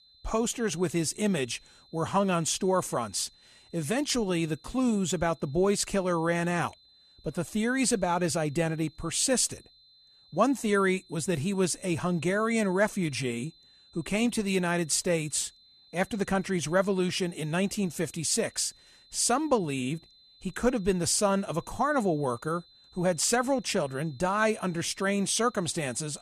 Posters with his image were hung on storefronts. Eventually, the clues about the boy's killer ran out, but the theories about his identity persisted. One theory was that he was a Hungarian refugee who came to the United States. After the country's revolution in 1956, some believed he could have been the son of a carnival worker who had several children die under strange circumstances.